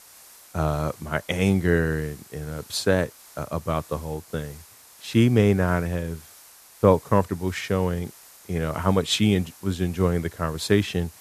uh my anger and and upset about the whole thing she may not have felt comfortable showing you know how much she en- was enjoying the conversation